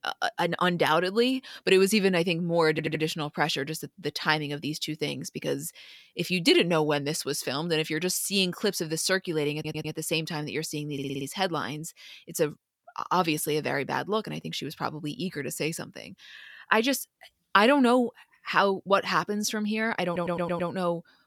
un, uh, undoubtedly but it was even i think more additional pressure just at the timing of these two things because if you didn't know when this was filmed and if you're just seeing clips of this circulating at the same time that you're seeing these headlines it's a obviously a very bad look and i think she was probably eager to say something i just i don't know how what happens from here i don't know